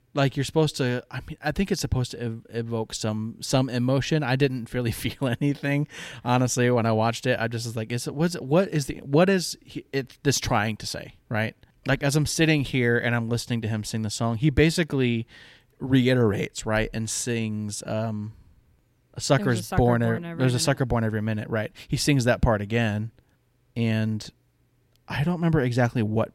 like you're supposed to. I mean, I think it's supposed to ev- evoke some some emotion. I didn't really feel anything, honestly, when I watched it. I just was like, is it was what is the what is it this trying to say? Right. Like as I'm sitting here and I'm listening to him sing the song, he basically reiterates right and sings, um, "A sucker's sucker born, born every, There's every a sucker born every minute. Right. He sings that part again. And I don't remember exactly what